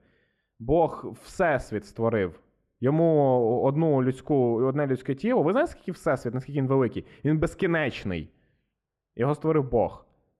Бог Всесвіт створив. Йому одну людську... одне людське тіло. Ви знаєте, скільки всесвіт, наскільки він великий? Він безкінечний. Його створив Бог.